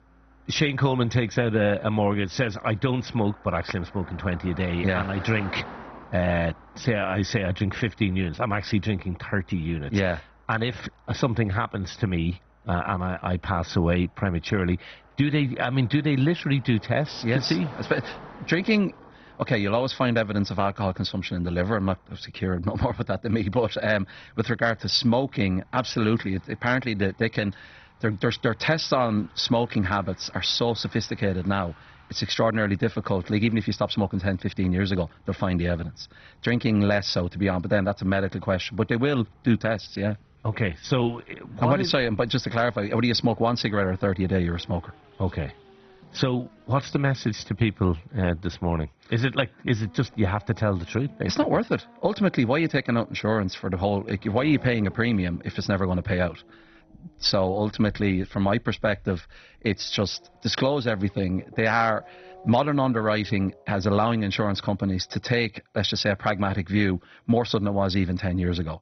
shane coleman takes out a, a mortgage says i don't smoke but actually i'm smoking 20 a day yeah. and i drink uh, say I, I say i drink 15 units i'm actually drinking 30 units yeah. and if something happens to me uh, and I, I pass away prematurely do they i mean do they literally do tests yes. to see I spe- Drinking, okay. You'll always find evidence of alcohol consumption in the liver. I'm not I'm secure no more with that than me. But um, with regard to smoking, absolutely. It, apparently, they, they can. They're, they're, their tests on smoking habits are so sophisticated now. It's extraordinarily difficult. Like even if you stop smoking 10, 15 years ago, they'll find the evidence. Drinking less, so to be honest. But then that's a medical question. But they will do tests. Yeah. Okay. So what do you say? But just to clarify, whether you smoke one cigarette or thirty a day, you're a smoker. Okay. So what's the message to people uh, this morning is it like is it just you have to tell the truth basically? it's not worth it ultimately why are you taking out insurance for the whole why are you paying a premium if it's never going to pay out so ultimately from my perspective it's just disclose everything they are modern underwriting has allowing insurance companies to take let's just say a pragmatic view more so than it was even ten years ago